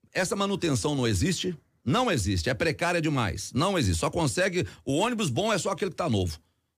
essa manutenção não existe? Não existe. É precária demais. Não existe. Só consegue. O ônibus bom é só aquele que tá novo.